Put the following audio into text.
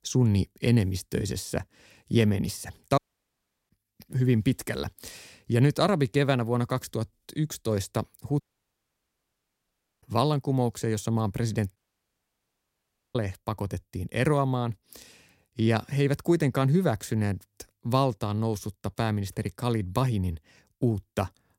sunni-enemmistöisessä Jemenissä. Tausta hyvin pitkällä. Ja nyt arabikeväänä vuonna 2011 Hutit vallankumoukseen, jossa maan presidentti Saleh pakotettiin eroamaan. Ja he eivät kuitenkaan hyväksyneet valtaan noussutta pääministeri Khalid Bahinin uutta